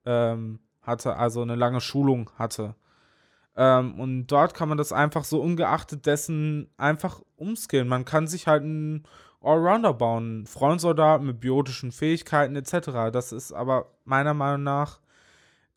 hatte, also eine lange Schulung hatte. Ähm, und dort kann man das einfach so ungeachtet dessen einfach umskillen. Man kann sich halt einen Allrounder bauen, Freundsoldaten mit biotischen Fähigkeiten etc. Das ist aber meiner Meinung nach